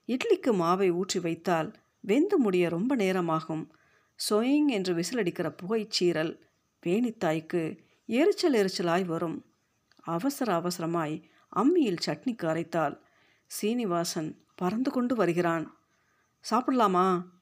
இட்லிக்கு மாவை ஊற்றி வைத்தால் வெந்து முடிய ரொம்ப நேரமாகும் சோயிங் என்று விசிலடிக்கிற புகைச்சீரல் வேணித்தாய்க்கு எரிச்சல் எரிச்சலாய் வரும் அவசர அவசரமாய் அம்மியில் சட்னிக்கு அரைத்தால் சீனிவாசன் பறந்து கொண்டு வருகிறான் சாப்பிடலாமா